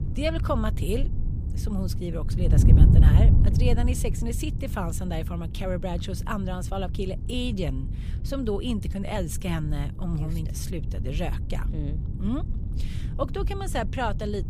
vill jag vill komma till som hon skriver också, ledarskribenten här att redan i Sex City fanns han där i form av Carrie Bradshaws ansvar av kille Aiden som då inte kunde älska henne om hon inte slutade röka. Mm. Mm. Och då kan man så prata